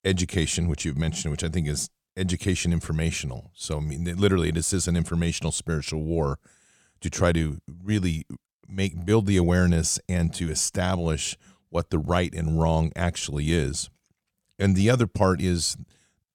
education, which you've mentioned, which I think is education informational. So I mean, literally, this is an informational spiritual war to try to really make build the awareness and to establish what the right and wrong actually is and the other part is